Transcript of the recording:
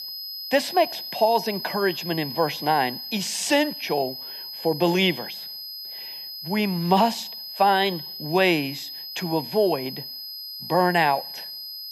this makes paul's encouragement in verse 9 essential for believers we must find ways to avoid burnout